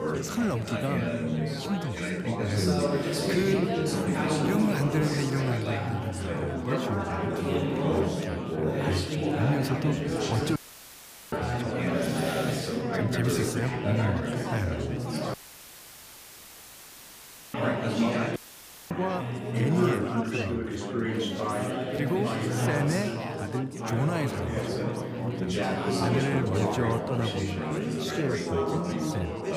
선을 넘기가 힘든 겁니다. 예. 네. 그 이러면 안 되는데, 이러면 안 되는데, 이러면 안 되는데, 주인공은 둘이 다 이렇게 알죠. 알면서도 어쩔 감정. 참 재밌었어요. 음, 화양연화. 샘과 애니의 사랑입니다. 그리고 샘의 아들 조나의 사랑이죠. 자, 아내를 먼저 떠나보내고 시리에 빠진 샘.